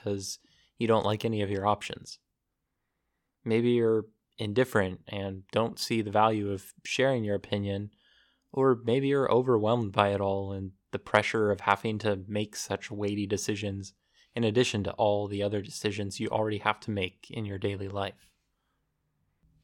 you don't like any of your options. Maybe you're Indifferent and don't see the value of sharing your opinion, or maybe you're overwhelmed by it all and the pressure of having to make such weighty decisions in addition to all the other decisions you already have to make in your daily life.